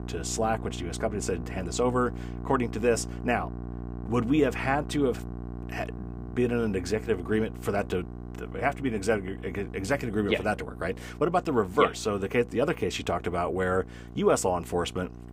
to Slack, which the U.S. company said to hand this over. According to this, now would we have had to have been in an executive agreement for that to. We have to be an executive, executive agreement yeah. for that to work, right? What about the reverse? Yeah. So the case the other case you talked about, where U.S. law enforcement